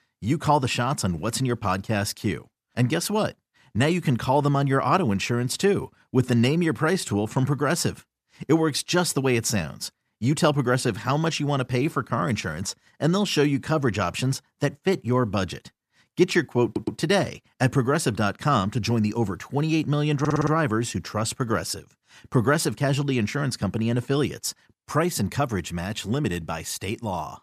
you call the shots on what's in your podcast queue. And guess what? Now you can call them on your auto insurance too with the Name Your Price tool from Progressive. It works just the way it sounds. You tell Progressive how much you want to pay for car insurance, and they'll show you coverage options that fit your budget. Get your quote today at progressive.com to join the over 28 million drivers who trust Progressive. Progressive Casualty Insurance Company and Affiliates. Price and coverage match limited by state law.